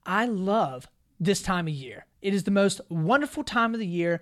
i love. This time of year, it is the most wonderful time of the year